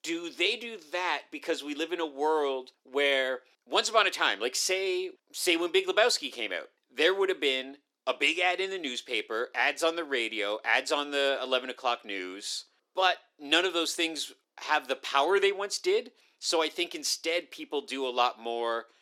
do they do that because we live in a world where once upon a time like say say when big lebowski came out there would have been a big ad in the newspaper ads on the radio ads on the 11 o'clock news but none of those things have the power they once did so i think instead people do a lot more